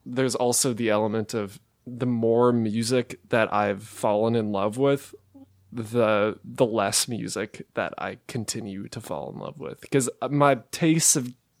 there's also the element of the more music that i've fallen in love with the the less music that i continue to fall in love with because my tastes have